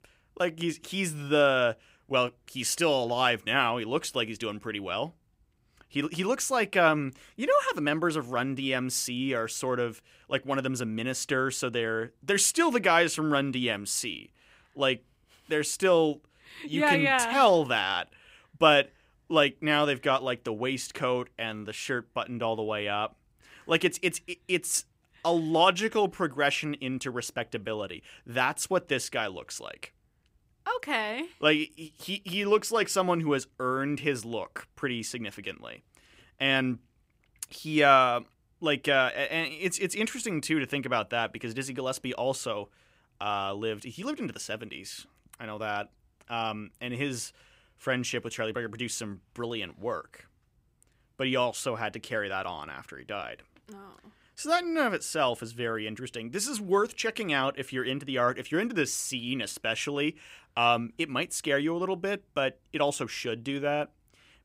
Like he's he's the well, he's still alive now. He looks like he's doing pretty well. He, he looks like um you know how the members of Run DMC are sort of like one of them's a minister, so're they're, they're still the guys from Run DMC. like they're still you yeah, can yeah. tell that, but like now they've got like the waistcoat and the shirt buttoned all the way up like it's it's It's a logical progression into respectability. That's what this guy looks like. Okay. Like he, he looks like someone who has earned his look pretty significantly. And he uh like uh and it's it's interesting too to think about that because Dizzy Gillespie also uh lived he lived into the seventies, I know that. Um and his friendship with Charlie Berger produced some brilliant work. But he also had to carry that on after he died. Oh, so that in and of itself is very interesting. This is worth checking out if you're into the art. if you're into this scene, especially, um, it might scare you a little bit, but it also should do that